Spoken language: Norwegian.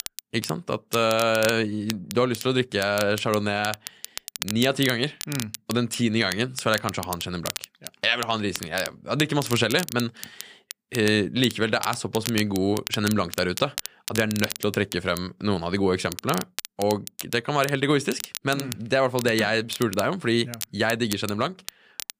ikke sant? At uh, du har lyst til å drikke Chardonnay. Ni av ti ganger. Mm. Og den tiende gangen så vil jeg kanskje ha en ja. Jeg vil ha Chenin Blanc. Jeg, jeg drikker masse forskjellig, men uh, likevel, det er såpass mye god Chenin der ute at vi er nødt til å trekke frem noen av de gode eksemplene. Og det kan være helt egoistisk, men mm. det er i hvert fall det jeg spurte deg om. fordi ja. jeg digger Chenin